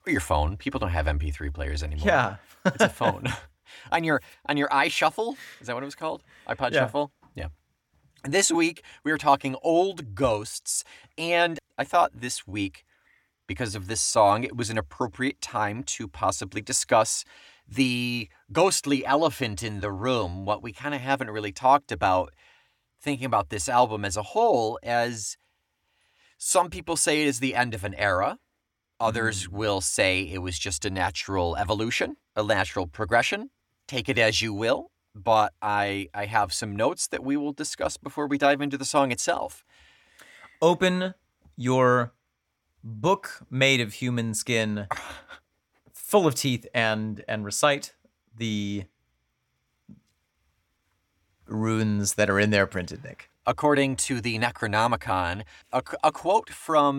or your phone. People don't have MP3 players anymore. Yeah. It's a phone. on your on your iShuffle? Is that what it was called? iPod yeah. Shuffle? Yeah. And this week we were talking old ghosts, and I thought this week, because of this song, it was an appropriate time to possibly discuss the ghostly elephant in the room what we kind of haven't really talked about thinking about this album as a whole as some people say it is the end of an era others mm. will say it was just a natural evolution a natural progression take it as you will but i i have some notes that we will discuss before we dive into the song itself open your book made of human skin Full of teeth and and recite the runes that are in there printed, Nick. According to the Necronomicon, a, a quote from